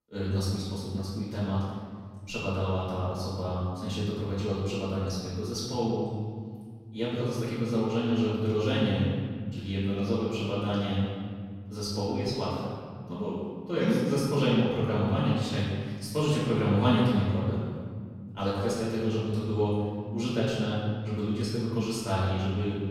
na swój sposób, na swój temat. Przebadała ta osoba w sensie doprowadziła do przebadania swojego zespołu. I ja wychodzę z takiego założenia, że wdrożenie, czyli jednorazowe przebadanie zespołu, jest łatwe. No bo to jak mm-hmm. ze stworzeniem oprogramowania. Dzisiaj stworzyć oprogramowanie to nie problem. Ale kwestia tego, żeby to było użyteczne, żeby ludzie z tego korzystali, żeby